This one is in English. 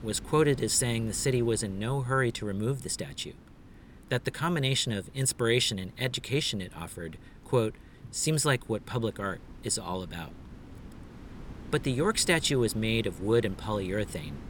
was quoted as saying the city was in no hurry to remove the statue that the combination of inspiration and education it offered, quote, seems like what public art is all about. But the York statue was made of wood and polyurethane,